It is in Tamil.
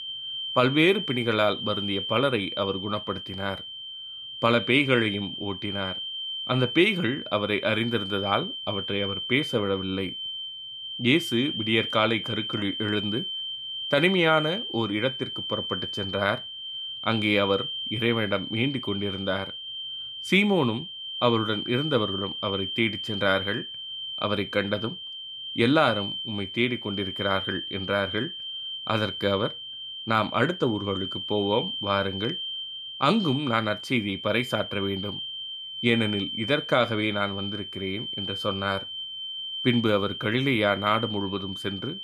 பல்வேறு பிணிகளால் வருந்திய பலரை அவர் குணப்படுத்தினார் பல பேய்களையும் ஓட்டினார் அந்த பேய்கள் அவரை அறிந்திருந்ததால் அவற்றை அவர் பேசவிடவில்லை இயேசு விடியற்காலை கருக்களில் எழுந்து தனிமையான ஒரு இடத்திற்கு புறப்பட்டுச் சென்றார் அங்கே அவர் இறைவனிடம் மீண்டிக் கொண்டிருந்தார் சீமோனும் அவருடன் இருந்தவர்களும் அவரை தேடிச் சென்றார்கள் அவரைக் கண்டதும் எல்லாரும் உம்மை தேடிக்கொண்டிருக்கிறார்கள் என்றார்கள் அதற்கு அவர் நாம் அடுத்த ஊர்களுக்குப் போவோம் வாருங்கள் அங்கும் நான் அச்செய்தியை பறைசாற்ற வேண்டும் ஏனெனில் இதற்காகவே நான் வந்திருக்கிறேன் என்று சொன்னார் பின்பு அவர் கழிலையா நாடு முழுவதும் சென்று